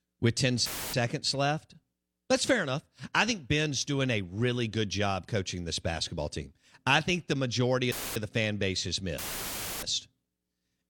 with 10 seconds left that's fair enough i think ben's doing a really good job coaching this basketball team i think the majority of the fan base has missed